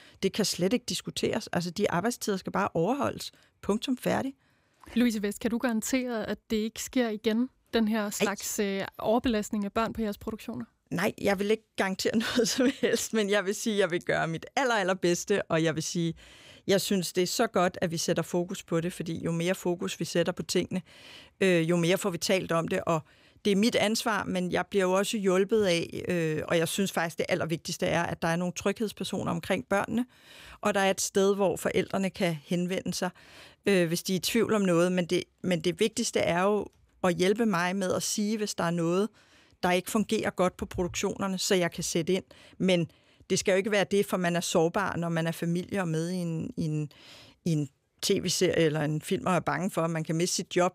Det kan slet ikke diskuteres. Altså de arbejdstider skal bare overholdes. Punktum færdig. Louise Vest, kan du garantere, at det ikke sker igen? den her slags Ej. overbelastning af børn på jeres produktioner? Nej, jeg vil ikke garantere noget som helst, men jeg vil sige, jeg vil gøre mit aller, bedste, og jeg vil sige, jeg synes, det er så godt, at vi sætter fokus på det, fordi jo mere fokus vi sætter på tingene, øh, jo mere får vi talt om det, og det er mit ansvar, men jeg bliver jo også hjulpet af, øh, og jeg synes faktisk, det allervigtigste er, at der er nogle tryghedspersoner omkring børnene, og der er et sted, hvor forældrene kan henvende sig, øh, hvis de er i tvivl om noget, men det, men det vigtigste er jo, og hjælpe mig med at sige, hvis der er noget, der ikke fungerer godt på produktionerne, så jeg kan sætte ind. Men det skal jo ikke være det, for man er sårbar, når man er familie og med i en, i en tv-serie eller en film, og er bange for, at man kan miste sit job.